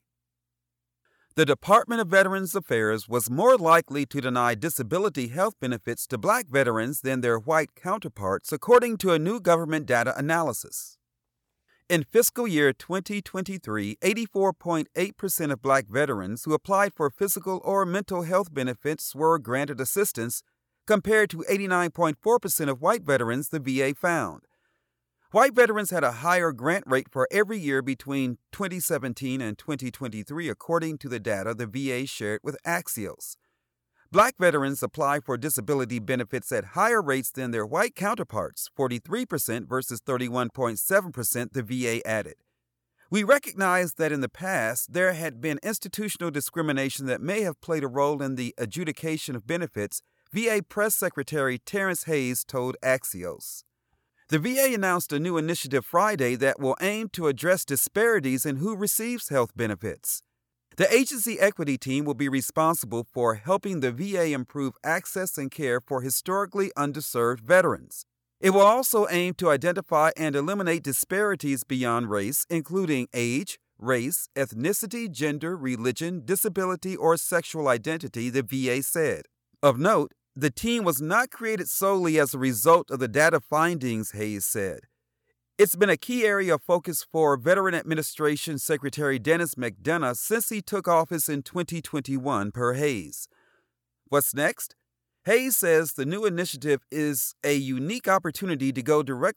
The Department of Veterans Affairs was more likely to deny disability health benefits to black veterans than their white counterparts according to a new government data analysis. In fiscal year 2023, 84.8% of black veterans who applied for physical or mental health benefits were granted assistance compared to 89.4% of white veterans the VA found. White veterans had a higher grant rate for every year between 2017 and 2023, according to the data the VA shared with Axios. Black veterans apply for disability benefits at higher rates than their white counterparts 43% versus 31.7%, the VA added. We recognize that in the past there had been institutional discrimination that may have played a role in the adjudication of benefits, VA Press Secretary Terrence Hayes told Axios. The VA announced a new initiative Friday that will aim to address disparities in who receives health benefits. The agency equity team will be responsible for helping the VA improve access and care for historically underserved veterans. It will also aim to identify and eliminate disparities beyond race, including age, race, ethnicity, gender, religion, disability, or sexual identity, the VA said. Of note, the team was not created solely as a result of the data findings, Hayes said. It's been a key area of focus for Veteran Administration Secretary Dennis McDonough since he took office in 2021, per Hayes. What's next? Hayes says the new initiative is a unique opportunity to go